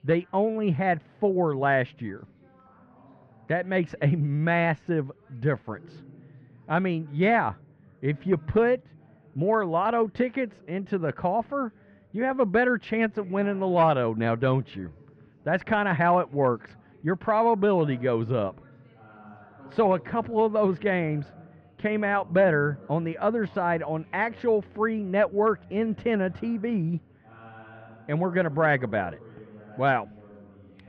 They only had four last year. That makes a massive difference. I mean, yeah, if you put more lotto tickets into the coffer, you have a better chance of winning the lotto now, don't you? That's kind of how it works. Your probability goes up. So, a couple of those games came out better on the other side on actual free network antenna TV, and we're going to brag about it. Wow.